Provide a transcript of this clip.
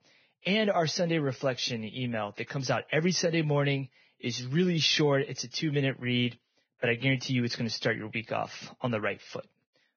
and our Sunday reflection email that comes out every Sunday morning is really short. It's a two minute read, but I guarantee you it's going to start your week off on the right foot.